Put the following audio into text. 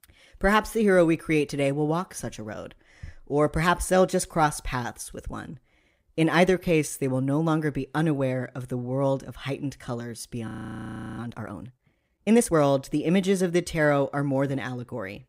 Perhaps the hero we create today will walk such a road. Or perhaps they'll just cross paths with one. In either case, they will no longer be unaware of the world of heightened colors beyond our own. In this world, the images of the tarot are more than allegory,